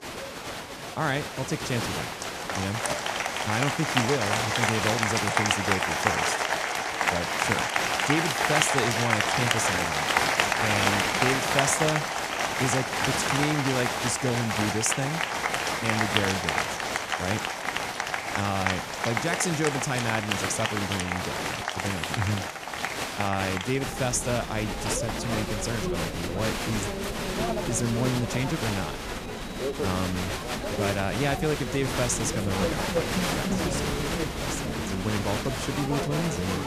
All right. I'll take a chance with that. You know? I don't think he will. I think they have all these other things to go through first. But sure. David Festa is one I can't decide on. And David Festa is like between the like just go and do this thing and the Jared Jones. Right. Uh like Jackson Job and Ty Madden is like, stop what you're doing. You get them. But they're not going to mm-hmm. get it. Uh, David Festa, I just have too many concerns about like what is is there more than the changeup or not? Um, but uh yeah, I feel like if David Festa's coming, like, all right, fine, guys, just go and get David Festa. It's a winning ball club, it should be with the twins, and